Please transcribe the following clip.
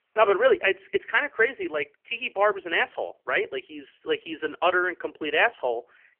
no, but really, it's it's kind of crazy. Like Tiki Barber's an asshole, right? Like he's like he's an utter and complete asshole.